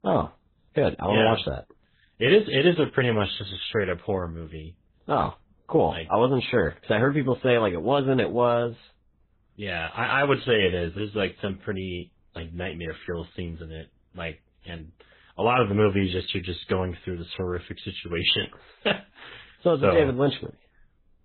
oh good i want to yeah. watch that it is it is a pretty much just a straight-up horror movie oh cool like, i wasn't sure because i heard people say like it wasn't it was yeah i i would say it is there's like some pretty like nightmare fuel scenes in it like and a lot of the movies just you're just going through this horrific situation so it's so. a david lynch movie